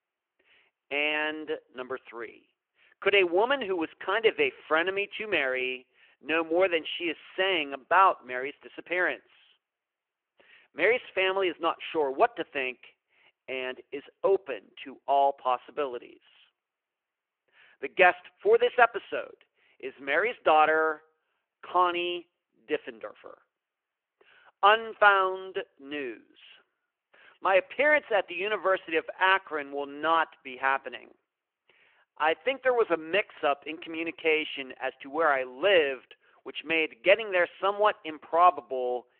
And number three, could a woman who was kind of a frenemy to Mary know more than she is saying about Mary's disappearance? Mary's family is not sure what to think and is open to all possibilities. The guest for this episode is Mary's daughter, Connie Diffenderfer. Unfound news. My appearance at the University of Akron will not be happening. I think there was a mix up in communication as to where I lived, which made getting there somewhat improbable